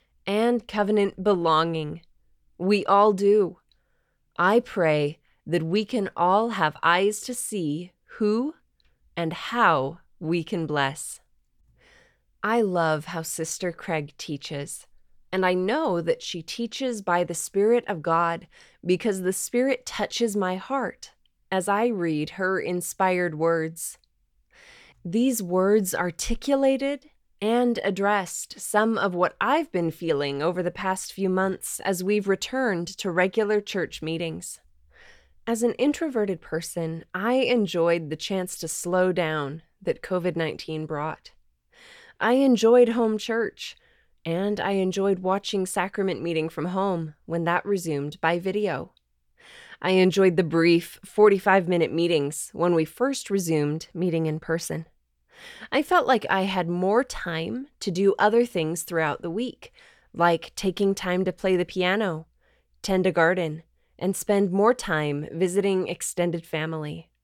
and covenant belonging. We all do. I pray that we can all have eyes to see who. And how we can bless. I love how Sister Craig teaches, and I know that she teaches by the Spirit of God because the Spirit touches my heart as I read her inspired words. These words articulated and addressed some of what I've been feeling over the past few months as we've returned to regular church meetings. As an introverted person, I enjoyed the chance to slow down that COVID 19 brought. I enjoyed home church, and I enjoyed watching sacrament meeting from home when that resumed by video. I enjoyed the brief 45 minute meetings when we first resumed meeting in person. I felt like I had more time to do other things throughout the week, like taking time to play the piano, tend a garden, and spend more time visiting extended family.